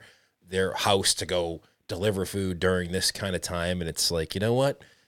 their house to go deliver food during this kind of time, and it's like, you know what?